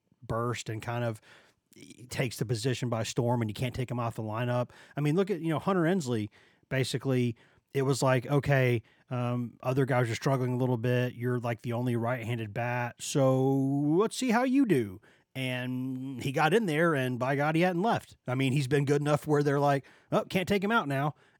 burst and kind of takes the position by storm, and you can't take them off the lineup. I mean, look at—you know—Hunter Ensley. Basically, it was like, okay, um, other guys are struggling a little bit. You're like the only right-handed bat, so let's see how you do. And he got in there, and by God, he hadn't left. I mean, he's been good enough where they're like, oh, can't take him out now.